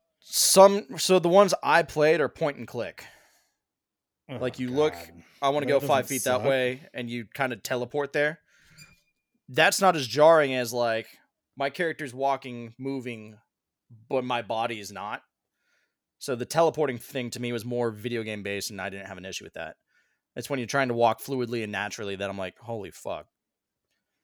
some so the ones i played are point and click oh, like you God. look i want to go five feet suck. that way and you kind of teleport there that's not as jarring as like my character's walking moving but my body is not so the teleporting thing to me was more video game based and i didn't have an issue with that it's when you're trying to walk fluidly and naturally that i'm like holy fuck